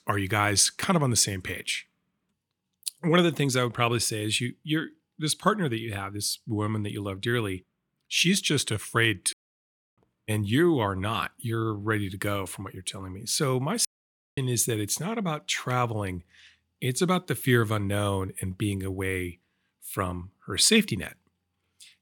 Are you guys kind of on the same page? One of the things I would probably say is you, your this partner that you have, this woman that you love dearly, she's just afraid to and you are not you're ready to go from what you're telling me so my suspicion is that it's not about traveling it's about the fear of unknown and being away from her safety net